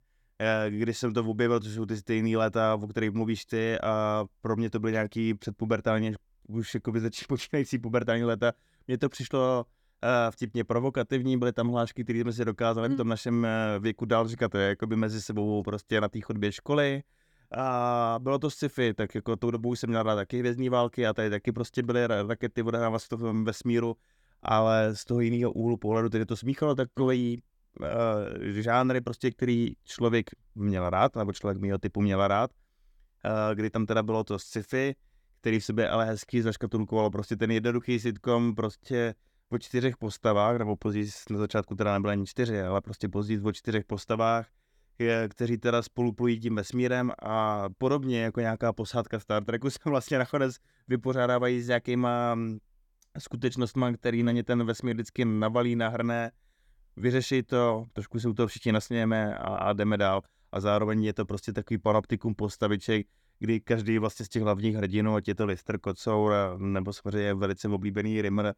když jsem to vůbec což jsou ty stejné léta, o kterých mluvíš ty, a pro mě to byly nějaký předpubertálně, už začínající pubertální léta. Mně to přišlo vtipně provokativní, byly tam hlášky, které jsme si dokázali hmm. v tom našem věku dál říkat, to je jako by mezi sebou prostě na té chodbě školy. A bylo to sci-fi, tak jako tou dobu jsem měl rád taky vězní války a tady taky prostě byly rakety voda na v vesmíru, ale z toho jiného úhlu pohledu, tedy to smíchalo takový hmm. uh, žánry prostě, který člověk měl rád, nebo člověk mýho typu měl rád, uh, kdy tam teda bylo to sci-fi, který v sebe ale hezký zaškatulkoval prostě ten jednoduchý sitcom, prostě po čtyřech postavách, nebo později na začátku teda nebyla ani čtyři, ale prostě později v čtyřech postavách, kteří teda spolu plují tím vesmírem a podobně jako nějaká posádka Star Treku se vlastně nakonec vypořádávají s nějakýma skutečnostmi, který na ně ten vesmír vždycky navalí, nahrne, vyřeší to, trošku se u toho všichni nasmějeme a, jdeme dál. A zároveň je to prostě takový panoptikum postaviček, kdy každý vlastně z těch hlavních hrdinů, ať je to Lister, Kocour, nebo samozřejmě je velice oblíbený Rimmer,